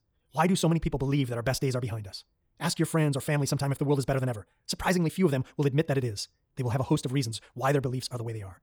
Why do so many people believe that our best days are behind us? Ask your friends or family sometime if the world is better than ever. Surprisingly, few of them will admit that it is. They will have a host of reasons why their beliefs are the way they are.